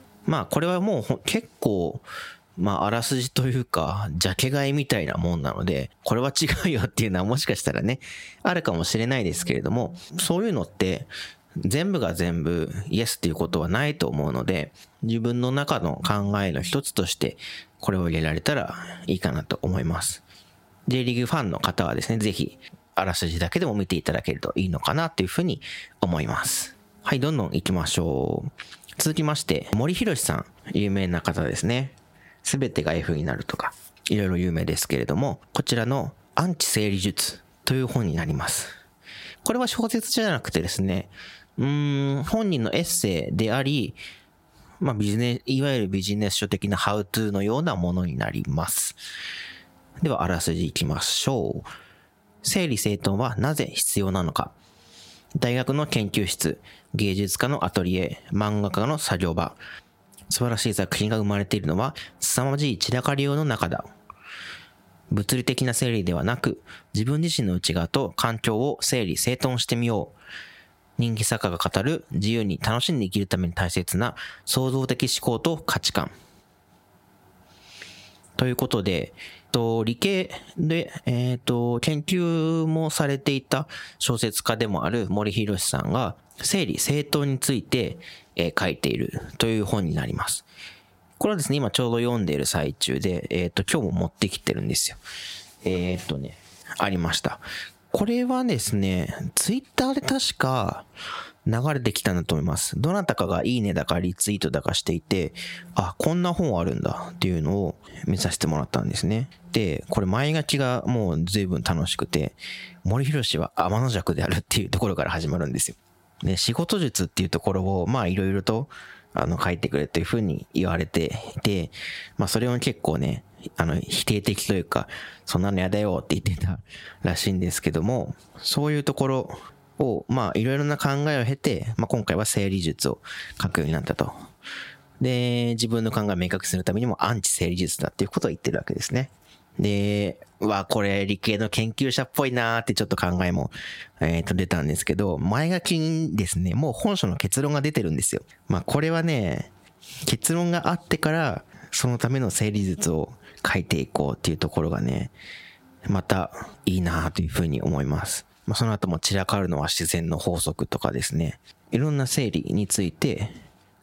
。まあこれはもう結構、まああらすじというか、邪気買いみたいなもんなので、これは違うよっていうのはもしかしたらね、あるかもしれないですけれども、そういうのって全部が全部イエスっていうことはないと思うので、自分の中の考えの一つとして、これを入れられたらいいかなと思います。J リーグファンの方はですね、ぜひ、あらすじだけでも見ていただけるといいのかなというふうに思います。はい、どんどん行きましょう。続きまして、森博さん、有名な方ですね。すべてが F になるとか、いろいろ有名ですけれども、こちらのアンチ整理術という本になります。これは小説じゃなくてですね、ん本人のエッセーであり、まあビジネ、いわゆるビジネス書的なハウトゥーのようなものになります。では、あらすじいきましょう。整理整頓はなぜ必要なのか。大学の研究室、芸術家のアトリエ、漫画家の作業場。素晴らしい作品が生まれているのは、凄まじい散らかり用の中だ。物理的な整理ではなく、自分自身の内側と環境を整理整頓してみよう。人気作家が語る自由に楽しんで生きるために大切な創造的思考と価値観。ということで、と、理系で、えっ、ー、と、研究もされていた小説家でもある森博さんが、整理、正当について、えー、書いているという本になります。これはですね、今ちょうど読んでいる最中で、えっ、ー、と、今日も持ってきてるんですよ。えっ、ー、とね、ありました。これはですね、ツイッターで確か流れてきたなと思います。どなたかがいいねだかリツイートだかしていて、あ、こんな本あるんだっていうのを見させてもらったんですね。でこれ前書きがもう随分楽しくて森博氏は天の邪であるっていうところから始まるんですよ。で仕事術っていうところをまあいろいろとあの書いてくれというふうに言われていてまあそれを結構ねあの否定的というかそんなのやだよって言ってたらしいんですけどもそういうところをまあいろいろな考えを経て、まあ、今回は整理術を書くようになったと。で自分の考えを明確にするためにもアンチ整理術だっていうことを言ってるわけですね。で、はこれ、理系の研究者っぽいなーって、ちょっと考えも、えっと、出たんですけど、前書きにですね、もう本書の結論が出てるんですよ。まあ、これはね、結論があってから、そのための整理術を書いていこうっていうところがね、またいいなーというふうに思います。まあ、その後も散らかるのは自然の法則とかですね、いろんな整理について